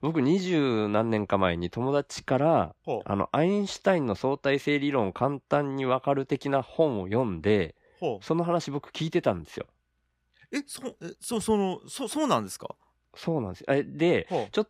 僕二十何年か前に友達からあのアインシュタインの相対性理論を簡単にわかる的な本を読んでその話僕聞いてたんですよ。そうなんですすかそうなんですよえでちょっ